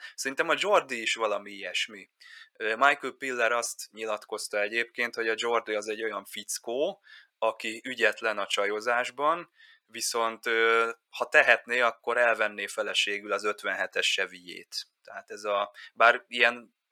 Szerintem a Jordi is valami ilyesmi. Michael Piller azt nyilatkozta egyébként, hogy a Jordi az egy olyan fickó, aki ügyetlen a csajozásban, viszont ha tehetné, akkor elvenné feleségül az 57-es sevijét. Tehát ez a, bár ilyen